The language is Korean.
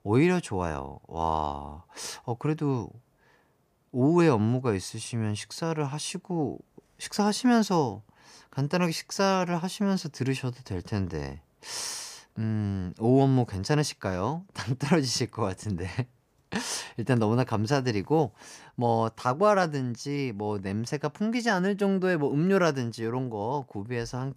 오히려 좋아요. 와, 어, 그래도 오후에 업무가 있으시면 식사를 하시고, 식사하시면서, 간단하게 식사를 하시면서 들으셔도 될 텐데, 음, 오후 업무 괜찮으실까요? 땀떨어지실것 같은데. 일단 너무나 감사드리고, 뭐, 닭과라든지 뭐, 냄새가 풍기지 않을 정도의 뭐 음료라든지, 이런 거 구비해서